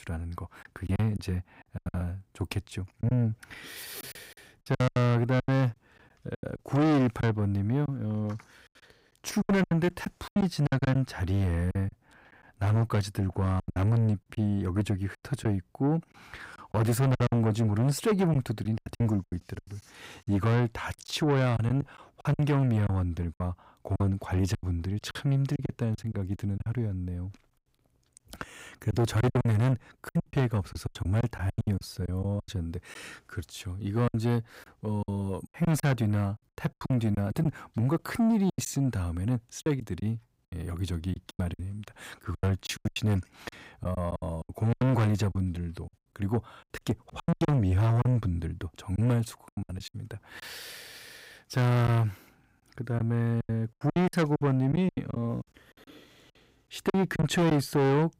아는 거 그게 이제 아 좋겠죠. 음. 자, 그 다음에 9218번님이요. 어, 출근하는데 태풍이 지나간 자리에 나뭇가지들과 나뭇잎이 여기저기 흩어져 있고 어디서 날아온 건지 모르는 쓰레기 봉투들이 나뒹굴고 있더라고요 이걸 다 치워야 하는 환경미화원들과 공원 관리자분들이 참 힘들겠다는 생각이 드는 하루였네요 그래도 저희 동네는 큰 피해가 없어서 정말 다행이었어요 하셨는데 그렇죠 이거 이제 어~ 행사 뒤나 태풍 뒤나 하여튼 뭔가 큰일이 있은 다음에는 쓰레기들이 여기저기 있기 마련입니다. 그걸 치우시는 어, 공원 관리자분들도 그리고 특히 환경미화원 분들도 정말 수고가 많으십니다. 자 그다음에 구의사 고버님이 어~ 시댁이 근처에 있어요.